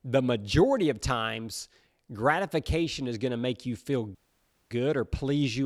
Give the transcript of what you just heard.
the majority of times gratification is going to make you feel good or please